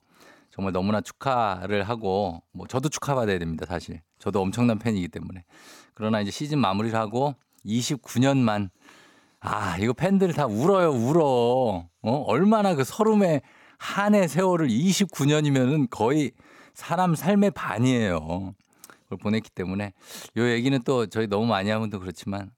정말 너무나 축하를 하고 뭐 저도 축하받아야 됩니다, 사실. 저도 엄청난 팬이기 때문에. 그러나 이제 시즌 마무리를 하고 29년만 아, 이거 팬들 다 울어요, 울어. 어? 얼마나 그 서름의 한해 세월을 2 9년이면 거의. 사람, 삶의 반이에요. 그걸 보냈기 때문에. 요 얘기는 또 저희 너무 많이 하면 또 그렇지만,